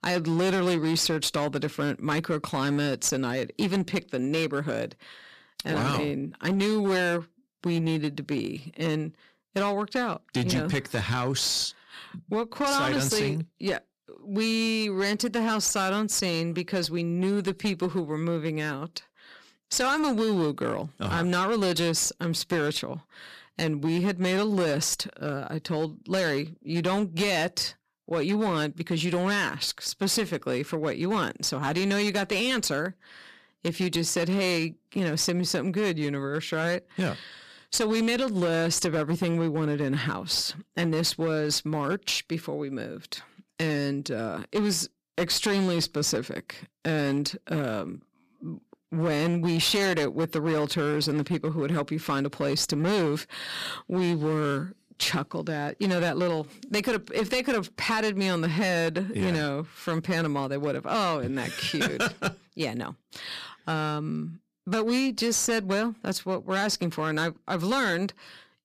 I had literally researched all the different microclimates and I had even picked the neighborhood. And wow. I mean I knew where we needed to be and it all worked out. Did you, you know? pick the house? Well, quite sight honestly, unseen? yeah. We rented the house side on scene because we knew the people who were moving out. So, I'm a woo woo girl. Uh-huh. I'm not religious. I'm spiritual. And we had made a list. Uh, I told Larry, you don't get what you want because you don't ask specifically for what you want. So, how do you know you got the answer if you just said, hey, you know, send me something good, universe, right? Yeah. So, we made a list of everything we wanted in a house. And this was March before we moved. And uh, it was extremely specific. And, um, when we shared it with the realtors and the people who would help you find a place to move we were chuckled at you know that little they could have if they could have patted me on the head yeah. you know from panama they would have oh isn't that cute yeah no um, but we just said well that's what we're asking for and i've i've learned